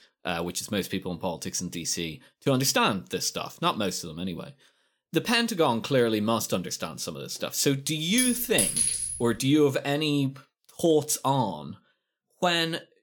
uh, which is most people in politics in d c to understand this stuff, not most of them anyway. The Pentagon clearly must understand some of this stuff, so do you think or do you have any thoughts on when